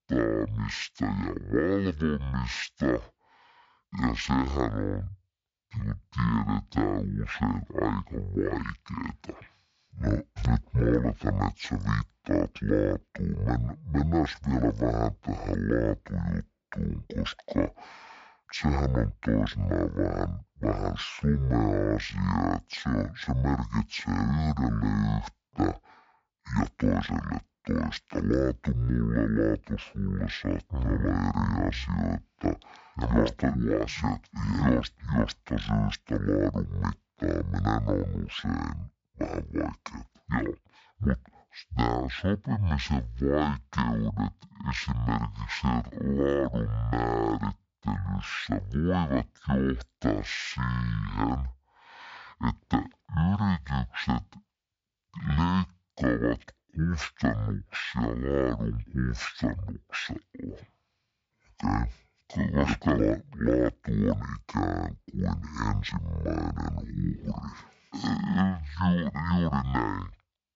ja valvomista, ja sehän on kuten tiedetään usein aika vaikeaa. No nyt mä oletan, että sä viittaat laatuun. Men, Mennään vielä vähän tähän laatujuttuun, koska sehän on toisenaan vähän, vähän sumea asia, että se, on, se merkitsee yhdelle yhtä ja toiselle toista. Laatu mulle, laatu sulle saattaa mm-hmm. olla eri asioita, josta, asiat josta, josta syystä laadun mittaaminen on usein vähän vaikeaa. mutta nämä sopimisen vaikeudet esimerkiksi laadun määrittelyssä voivat johtaa siihen, että yritykset leikkaavat kustannuksia laadun kustannuksella. Okay. Koska Et laatu on ikään kuin ensimmäinen uhri. Juuri näin,